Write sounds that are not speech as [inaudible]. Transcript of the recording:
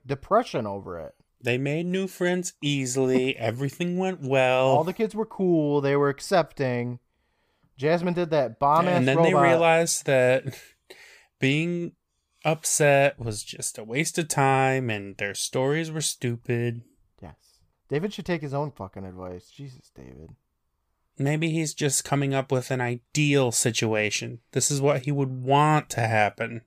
depression over it. They made new friends easily. [laughs] Everything went well. All the kids were cool, they were accepting. Jasmine did that bomb ass. Yeah, and then robot. they realized that [laughs] being upset was just a waste of time and their stories were stupid. Yes. David should take his own fucking advice. Jesus, David. Maybe he's just coming up with an ideal situation. This is what he would want to happen.